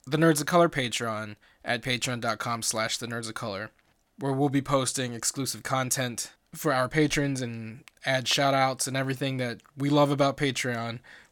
the Nerds of Color Patreon at patreon.com slash The Nerds of Color, where we'll be posting exclusive content. For our patrons and add shoutouts and everything that we love about Patreon,